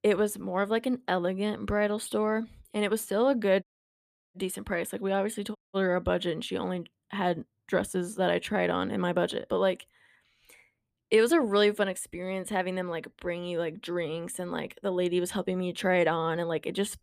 it was more of like an elegant bridal store and it was still a good decent price like we obviously told her our budget and she only had dresses that i tried on in my budget but like it was a really fun experience having them like bring you like drinks and like the lady was helping me try it on and like it just